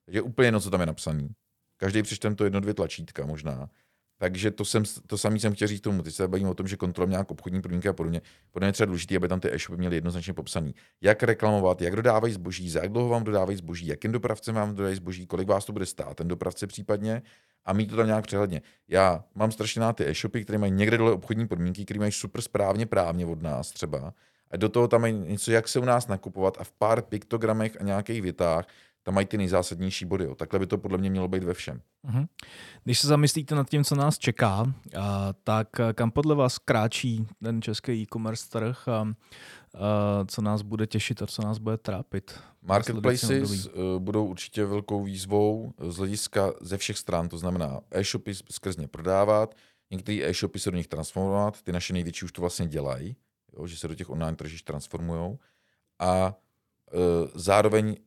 Takže je úplně jedno, co tam je napsané. Každý přečte to jedno, dvě tlačítka možná. Takže to, to sami jsem chtěl říct tomu, teď se bavím o tom, že kontrolují nějak obchodní podmínky a podobně. mě je třeba důležité, aby tam ty e-shopy měly jednoznačně popsaný, jak reklamovat, jak dodávají zboží, za jak dlouho vám dodávají zboží, jakým dopravcem vám dodají zboží, kolik vás to bude stát, ten dopravce případně, a mít to tam nějak přehledně. Já mám strašně na ty e-shopy, které mají někde dole obchodní podmínky, které mají super správně právně od nás třeba, a do toho tam mají něco, jak se u nás nakupovat a v pár piktogramech a nějakých tam mají ty nejzásadnější body. O takhle by to podle mě mělo být ve všem. Uh-huh. Když se zamyslíte nad tím, co nás čeká, tak kam podle vás kráčí ten český e-commerce trh a co nás bude těšit a co nás bude trápit? Marketplaces budou určitě velkou výzvou z hlediska ze všech stran, to znamená e-shopy skrz ně prodávat, některé e-shopy se do nich transformovat, ty naše největší už to vlastně dělají, jo, že se do těch online tržiš transformujou a zároveň